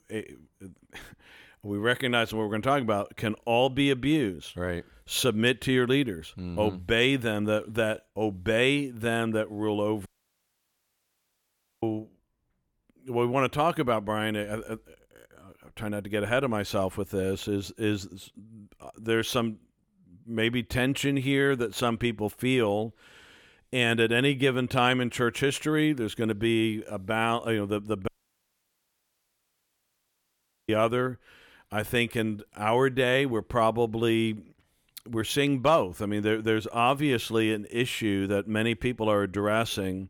I, we we recognize what we're going to talk about can all be abused. Right? Submit to your leaders, mm-hmm. obey them that that obey them that rule over what we want to talk about Brian. I, I, I'm trying not to get ahead of myself with this is is uh, there's some maybe tension here that some people feel and at any given time in church history there's going to be a about ba- you know the, the balance other I think in our day we're probably we're seeing both I mean there, there's obviously an issue that many people are addressing